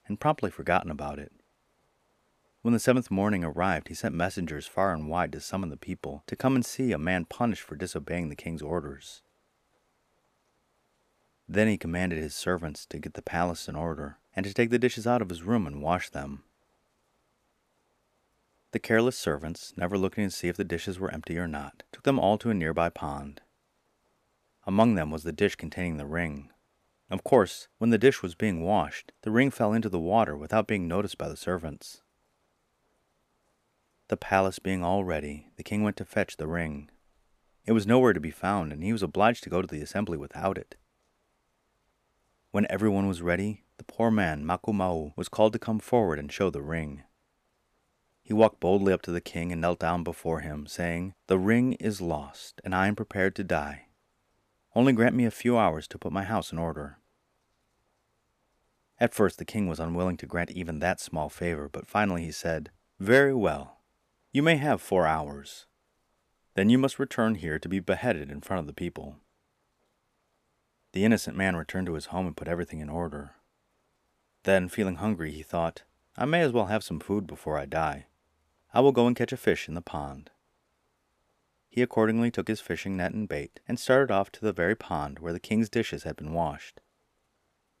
and promptly forgotten about it. When the seventh morning arrived, he sent messengers far and wide to summon the people to come and see a man punished for disobeying the king's orders. Then he commanded his servants to get the palace in order and to take the dishes out of his room and wash them. The careless servants, never looking to see if the dishes were empty or not, took them all to a nearby pond. Among them was the dish containing the ring. Of course, when the dish was being washed, the ring fell into the water without being noticed by the servants. The palace being all ready, the king went to fetch the ring. It was nowhere to be found, and he was obliged to go to the assembly without it. When everyone was ready, the poor man, Makumau, was called to come forward and show the ring. He walked boldly up to the king and knelt down before him, saying, The ring is lost, and I am prepared to die. Only grant me a few hours to put my house in order. At first, the king was unwilling to grant even that small favor, but finally he said, Very well, you may have four hours. Then you must return here to be beheaded in front of the people. The innocent man returned to his home and put everything in order. Then, feeling hungry, he thought, I may as well have some food before I die i will go and catch a fish in the pond he accordingly took his fishing net and bait and started off to the very pond where the king's dishes had been washed